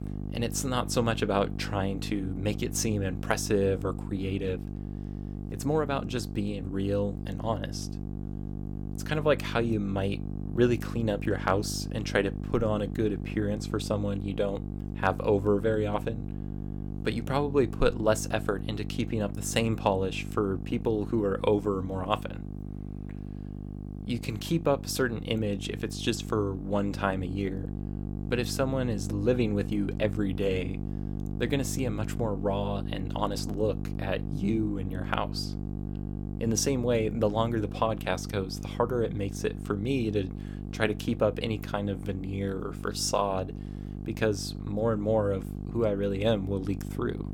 And it's not so much about trying to make it seem impressive or creative, it's more about just being real and honest. It's kind of like how you might really clean up your house and try to put on a good appearance for someone you don't have over very often. But you probably put less effort into keeping up the same polish for people who are over more often. You can keep up a certain image if it's just for one time a year, but if someone is living with you every day, they're gonna see a much more raw and honest look at you and your house. In the same way, the longer the podcast goes, the harder it makes it for me to try to keep up any kind of veneer or facade. Because more and more of who I really am will leak through.